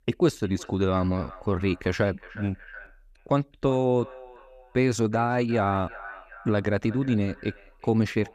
e questo discutevamo con Rick cioè mh, quanto peso dai alla gratitudine e come